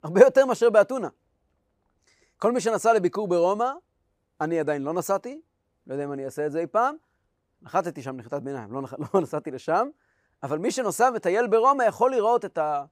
הרבה יותר מאשר באתונה. כל מי שנסע לביקור ברומא, אני עדיין לא נסעתי, לא יודע אם אני אעשה את זה אי פעם, נחתתי שם נחתת ביניים, לא, נח... לא נסעתי לשם, אבל מי שנוסע וטייל ברומא יכול לראות את, ה...